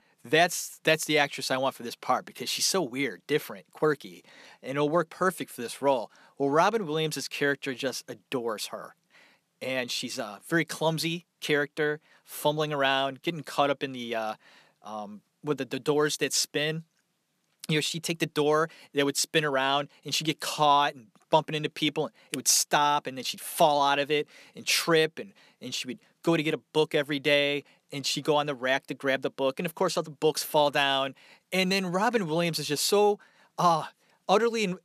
that's, that's the actress I want for this part because she's so weird, different, quirky, and it'll work perfect for this role. Well, Robin Williams' character just adores her and she's a very clumsy character fumbling around getting caught up in the uh, um, with the, the doors that spin you know she'd take the door that would spin around and she'd get caught and bumping into people and it would stop and then she'd fall out of it and trip and, and she would go to get a book every day and she'd go on the rack to grab the book and of course all the books fall down and then robin williams is just so uh, utterly in,